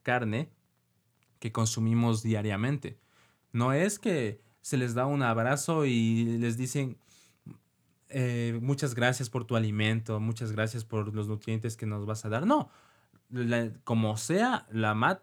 carne que consumimos diariamente. No es que se les da un abrazo y les dicen, eh, muchas gracias por tu alimento, muchas gracias por los nutrientes que nos vas a dar. No, la, como sea, la